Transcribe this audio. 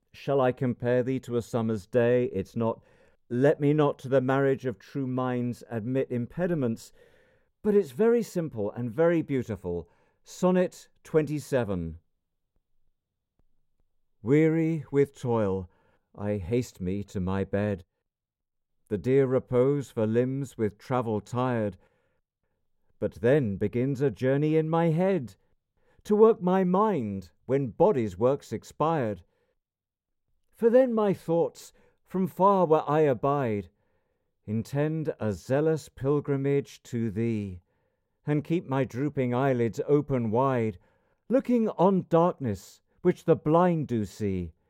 Shall I Compare Thee to a Summer's Day? It's not, Let Me Not to the Marriage of True Minds Admit Impediments. But it's very simple and very beautiful. Sonnet 27 Weary with toil, I haste me to my bed, the dear repose for limbs with travel tired. But then begins a journey in my head, to work my mind when body's work's expired. For then my thoughts, from far where I abide, intend a zealous pilgrimage to thee. And keep my drooping eyelids open wide, looking on darkness which the blind do see.